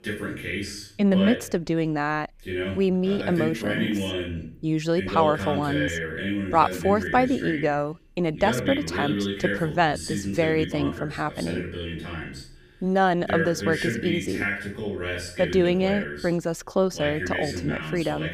In the midst of doing that, we meet emotions, usually powerful ones. Brought forth by the ego in a desperate attempt to prevent this very thing from happening. None of this work is easy, but doing it brings us closer to ultimate freedom.